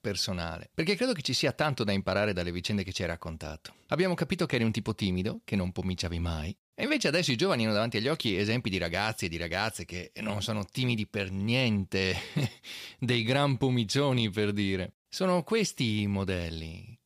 personale perché credo che ci sia tanto da imparare dalle vicende che ci hai raccontato abbiamo capito che eri un tipo timido che non pomicciavi mai e invece adesso i giovani hanno davanti agli occhi esempi di ragazzi e di ragazze che non sono timidi per niente. Dei gran pomicioni, per dire. Sono questi i modelli